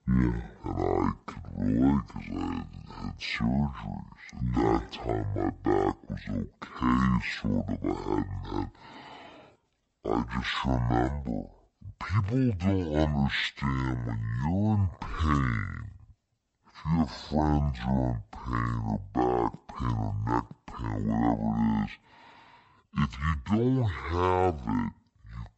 Yeah. And I could relate because I had had surgeries. At yeah. that time, my back was okay, sort of. I hadn't had... I just remember. People don't understand when you're in pain, if you have friends who are in pain or back pain or neck pain or whatever it is, if you don't have it, you